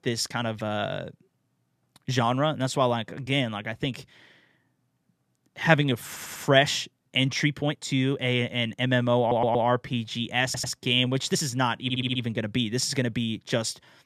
this kind of uh, genre, and that's why like again like I think having a fresh Entry point to a an MMORPGs game, which this is not even going to be. This is going to be just